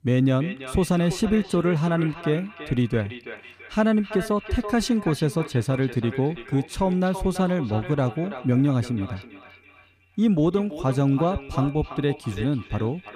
매년 소산의 11조를 하나님께 드리되 하나님께서 택하신 곳에서 제사를 드리고 그 처음 난 소산을 먹으라고 명령하십니다. 이 모든 과정과 방법들의 기준은 바로